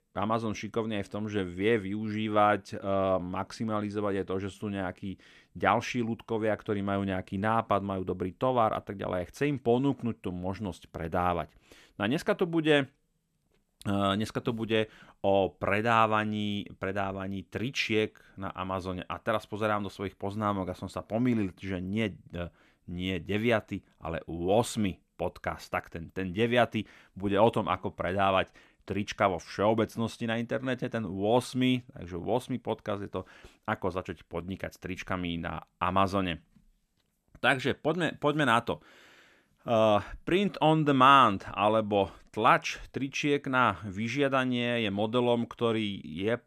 amazon šikovne aj v tom, že vie využívať, maximalizovať aj to, že sú nejakí ďalší ľudkovia, ktorí majú nejaký nápad, majú dobrý tovar a tak ďalej. Chce im ponúknuť tú možnosť predávať. No a dneska to bude... Dneska to bude o predávaní, predávaní, tričiek na Amazone. A teraz pozerám do svojich poznámok a som sa pomýlil, že nie, nie, 9., ale 8. podcast. Tak ten, ten 9. bude o tom, ako predávať trička vo všeobecnosti na internete. Ten 8. Takže 8. podcast je to, ako začať podnikať s tričkami na Amazone. Takže poďme, poďme na to. Uh, print on demand alebo tlač tričiek na vyžiadanie je modelom, ktorý je